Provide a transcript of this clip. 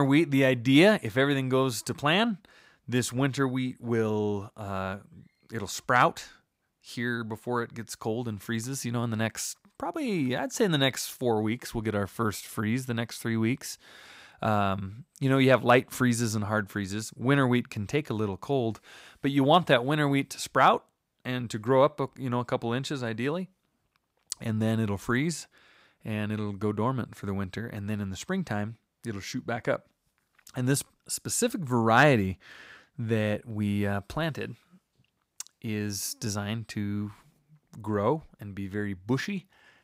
wheat the idea if everything goes to plan this winter wheat will uh, it'll sprout here before it gets cold and freezes you know in the next probably i'd say in the next four weeks we'll get our first freeze the next three weeks um, you know you have light freezes and hard freezes. Winter wheat can take a little cold, but you want that winter wheat to sprout and to grow up, you know, a couple inches ideally. And then it'll freeze and it'll go dormant for the winter and then in the springtime it'll shoot back up. And this specific variety that we uh planted is designed to grow and be very bushy